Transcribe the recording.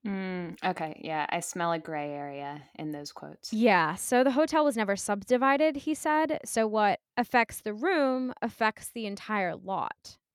Mm, okay. Yeah. I smell a gray area in those quotes. Yeah. So the hotel was never subdivided, he said. So what affects the room affects the entire lot.